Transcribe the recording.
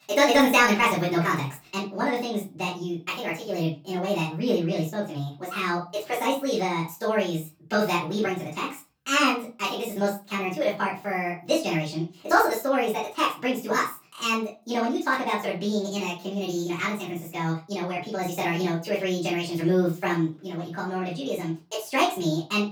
it do- it doesn't sound impressive with no context and one of the things that you I think articulated in a way that really really spoke to me was how it's precisely the stories both that we bring to the text and I think this is the most counterintuitive part for this generation it's also the stories that the text brings to us and you know, when you talk about sort of being in a community, you know, out in San Francisco, you know, where people as you said are, you know, two or three generations removed from, you know, what you'd call normative Judaism, it strikes me and